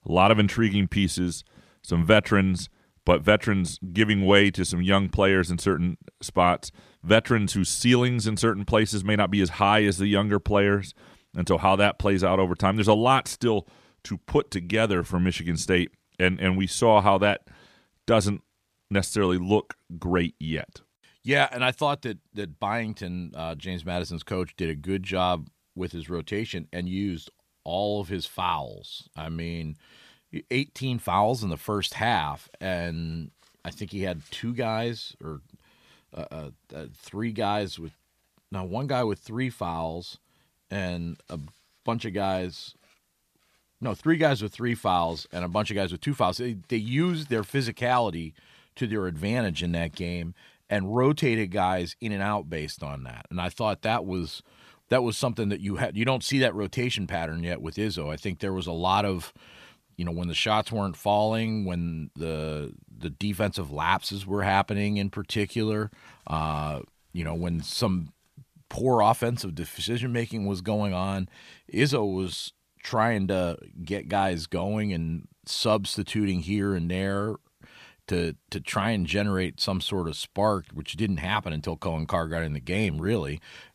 A lot of intriguing pieces, some veterans, but veterans giving way to some young players in certain spots, veterans whose ceilings in certain places may not be as high as the younger players. And so, how that plays out over time? There's a lot still to put together for Michigan State, and, and we saw how that doesn't necessarily look great yet. Yeah, and I thought that that Byington, uh, James Madison's coach, did a good job with his rotation and used all of his fouls. I mean, 18 fouls in the first half, and I think he had two guys or uh, uh, three guys with now one guy with three fouls and a bunch of guys no three guys with three fouls and a bunch of guys with two fouls they, they used their physicality to their advantage in that game and rotated guys in and out based on that and i thought that was that was something that you had you don't see that rotation pattern yet with izzo i think there was a lot of you know when the shots weren't falling when the the defensive lapses were happening in particular uh you know when some Poor offensive decision making was going on. Izzo was trying to get guys going and substituting here and there to to try and generate some sort of spark, which didn't happen until Cohen Carr got in the game, really.